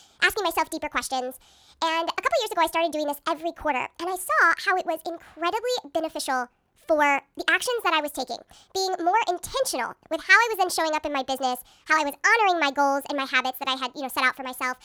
asking myself deeper questions and a couple of years ago i started doing this every quarter and i saw how it was incredibly beneficial for the actions that i was taking being more intentional with how I was then showing up in my business, how I was honoring my goals and my habits that I had, you know, set out for myself,